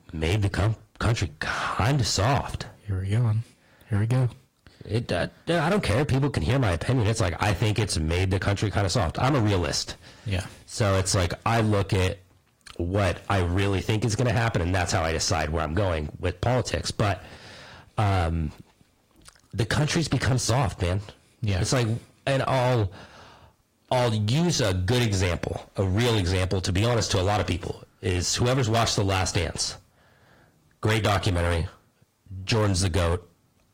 made the com- country kind of soft. Here we go. Here we go. It, uh, I don't care. People can hear my opinion. It's like I think it's made the country kind of soft. I'm a realist. Yeah. So it's like I look at what I really think is going to happen, and that's how I decide where I'm going with politics. But um, the country's become soft, man. Yeah. It's like, and I'll I'll use a good example, a real example. To be honest, to a lot of people, is whoever's watched the Last Dance. Great documentary. Jordan's the goat.